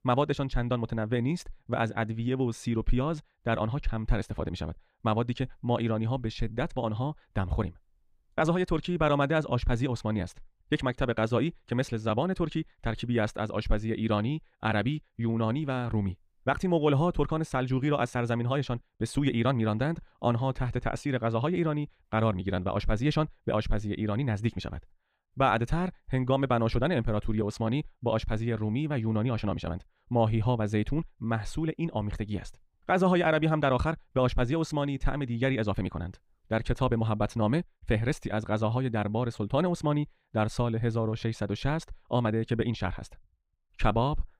موادشان چندان متنوع نیست و از ادویه و سیر و پیاز در آنها کمتر استفاده می شود موادی که ما ایرانی ها به شدت با آنها دم خوریم غذاهای ترکی برآمده از آشپزی عثمانی است یک مکتب غذایی که مثل زبان ترکی ترکیبی است از آشپزی ایرانی، عربی، یونانی و رومی. وقتی مغولها ترکان سلجوغی را از سرزمینهایشان به سوی ایران میراندند، آنها تحت تأثیر غذاهای ایرانی قرار میگیرند و آشپزیشان به آشپزی ایرانی نزدیک میشود. بعدتر، هنگام بنا شدن امپراتوری عثمانی با آشپزی رومی و یونانی آشنا میشوند. ماهی و زیتون محصول این آمیختگی است. غذاهای عربی هم در آخر به آشپزی عثمانی طعم دیگری اضافه می کنند. در کتاب محبت نامه فهرستی از غذاهای دربار سلطان عثمانی در سال 1660 آمده که به این شهر است کباب،